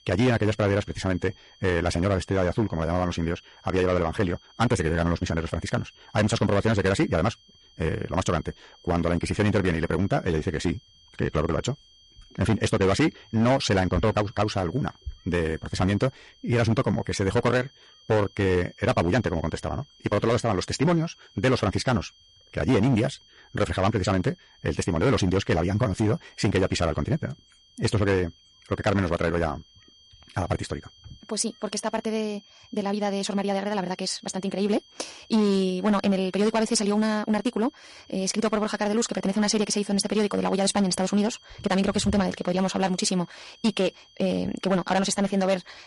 que allí en aquellas praderas precisamente eh, la señora vestida de azul, como la llamaban los indios, había llevado el Evangelio, antes de que llegaron los misioneros franciscanos. Hay muchas comprobaciones de que era así, y además, eh, lo más chocante, cuando la Inquisición interviene y le pregunta, ella dice que sí, que claro que lo ha hecho. En fin, esto quedó así, no se la encontró cau- causa alguna de procesamiento, y el asunto como que se dejó correr porque era apabullante como contestaba, ¿no? Y por otro lado estaban los testimonios de los franciscanos que allí en Indias reflejaban precisamente el testimonio de los indios que la habían conocido sin que ella pisara el continente. ¿no? Esto es lo que, lo que Carmen nos va a traer hoy a, a la parte histórica. Pues sí, porque esta parte de, de la vida de Sor María de Agreda la verdad que es bastante increíble. Y bueno, en el periódico a veces salió una, un artículo. Eh, escrito por Borja Cardelús, que pertenece a una serie que se hizo en este periódico de la huella de España en Estados Unidos que también creo que es un tema del que podríamos hablar muchísimo y que eh, que bueno ahora nos están haciendo ver